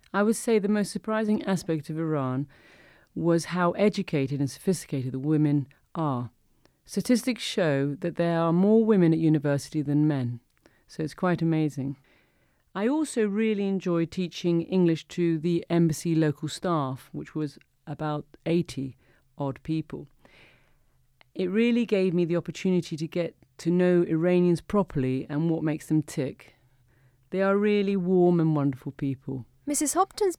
I would say the most surprising aspect of Iran was how educated and sophisticated the women are. Statistics show that there are more women at university than men, so it's quite amazing. I also really enjoyed teaching English to the embassy local staff, which was about 80 odd people. It really gave me the opportunity to get to know Iranians properly and what makes them tick. They are really warm and wonderful people. Mrs. Hopton's